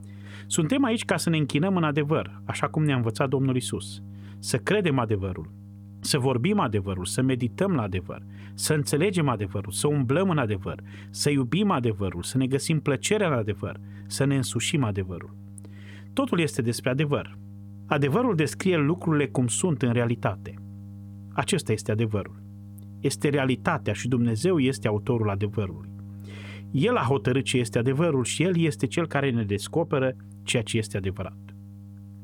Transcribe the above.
Suntem aici ca să ne închinăm în adevăr, așa cum ne-a învățat Domnul Iisus. Să credem adevărul, să vorbim adevărul, să medităm la adevăr, să înțelegem adevărul, să umblăm în adevăr, să iubim adevărul, să ne găsim plăcerea la adevăr. Să ne însușim adevărul. Totul este despre adevăr. Adevărul descrie lucrurile cum sunt în realitate. Acesta este adevărul. Este realitatea și Dumnezeu este autorul adevărului. El a hotărât ce este adevărul și El este cel care ne descoperă ceea ce este adevărat.